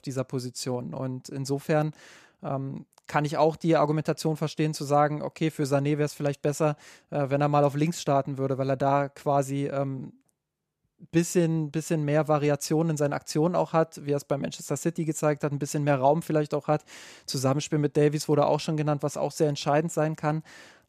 dieser Position. Und insofern ähm, kann ich auch die Argumentation verstehen zu sagen, okay, für Sané wäre es vielleicht besser, äh, wenn er mal auf links starten würde, weil er da quasi... Ähm, Bisschen, bisschen mehr Variation in seinen Aktionen auch hat, wie er es bei Manchester City gezeigt hat, ein bisschen mehr Raum vielleicht auch hat. Zusammenspiel mit Davies wurde auch schon genannt, was auch sehr entscheidend sein kann.